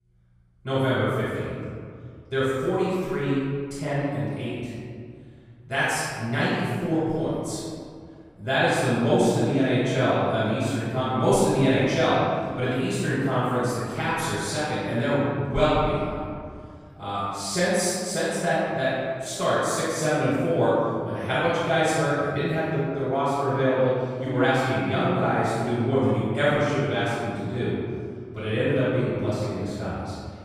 november 15th they're 43 10 and 8 that's 94 points that is the most in the NHL in the Eastern Con- most in the NHL, but in the Eastern Conference the caps are second and they're well behind. Uh, since since that that start, six, seven and four, when they had a bunch of guys hurt and they didn't have the, the roster available, you were asking young guys to do more than you ever should have asked them to do, but it ended up being a blessing in disguise.